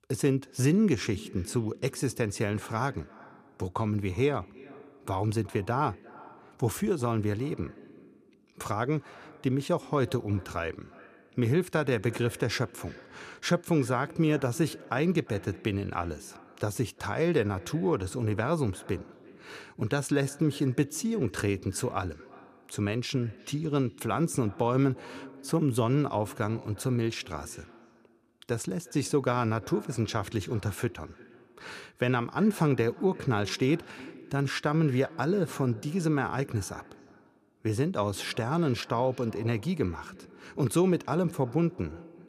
Es sind Sinngeschichten zu existenziellen Fragen. Wo kommen wir her? Warum sind wir da? Wofür sollen wir leben? Fragen, die mich auch heute umtreiben. Mir hilft da der Begriff der Schöpfung. Schöpfung sagt mir, dass ich eingebettet bin in alles, dass ich Teil der Natur des Universums bin. Und das lässt mich in Beziehung treten zu allem. Zu Menschen, Tieren, Pflanzen und Bäumen, zum Sonnenaufgang und zur Milchstraße. Das lässt sich sogar naturwissenschaftlich unterfüttern. Wenn am Anfang der Urknall steht, dann stammen wir alle von diesem Ereignis ab. Wir sind aus Sternenstaub und Energie gemacht und so mit allem verbunden,